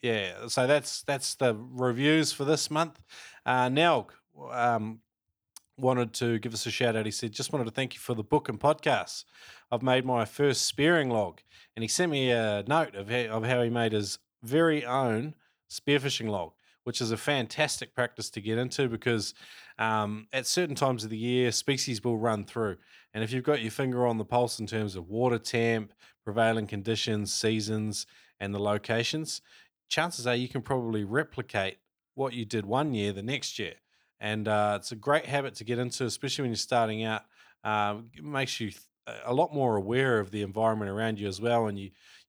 yeah so that's that's the reviews for this month uh, now wanted to give us a shout out he said just wanted to thank you for the book and podcast i've made my first spearing log and he sent me a note of how he made his very own spearfishing log which is a fantastic practice to get into because um, at certain times of the year species will run through and if you've got your finger on the pulse in terms of water temp prevailing conditions seasons and the locations chances are you can probably replicate what you did one year the next year and uh, it's a great habit to get into, especially when you're starting out. Um, it makes you th- a lot more aware of the environment around you as well. And you,